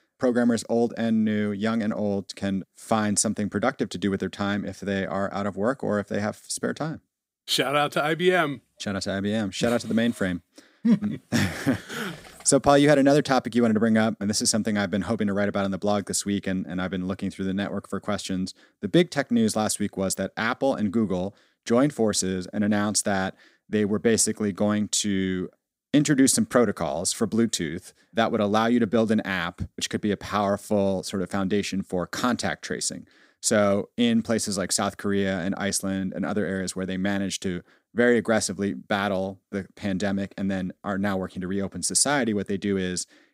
programmers old and new, young and old can find something productive to do with their time if they are out of work or if they have spare time. Shout out to IBM. Shout out to IBM. Shout out to the mainframe. so paul you had another topic you wanted to bring up and this is something i've been hoping to write about in the blog this week and, and i've been looking through the network for questions the big tech news last week was that apple and google joined forces and announced that they were basically going to introduce some protocols for bluetooth that would allow you to build an app which could be a powerful sort of foundation for contact tracing so in places like south korea and iceland and other areas where they managed to Very aggressively battle the pandemic, and then are now working to reopen society. What they do is,